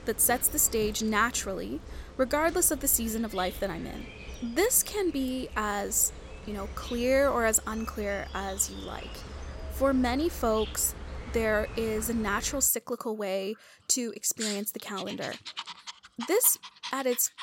that sets the stage naturally regardless of the season of life that i'm in this can be as you know clear or as unclear as you like for many folks there is a natural cyclical way to experience the calendar this at its